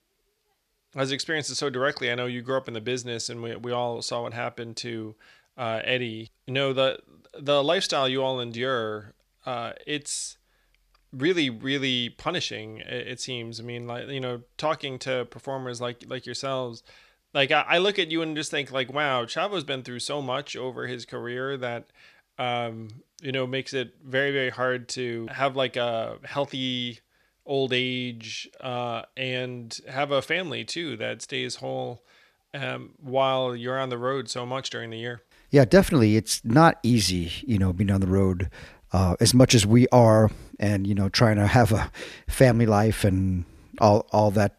has experienced it so directly. I know you grew up in the business, and we, we all saw what happened to uh, Eddie. You know the the lifestyle you all endure. Uh, it's really really punishing. It, it seems. I mean, like you know, talking to performers like like yourselves, like I, I look at you and just think like, wow, Chavo's been through so much over his career that, um. You know, makes it very, very hard to have like a healthy old age uh, and have a family too that stays whole um, while you're on the road so much during the year. Yeah, definitely. It's not easy, you know, being on the road uh, as much as we are and, you know, trying to have a family life and all, all